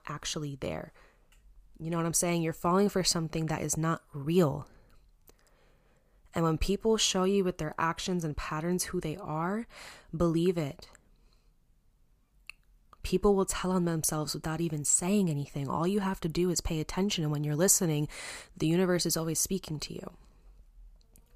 actually there. You know what I'm saying? You're falling for something that is not real. And when people show you with their actions and patterns who they are, believe it. People will tell on themselves without even saying anything. All you have to do is pay attention. And when you're listening, the universe is always speaking to you.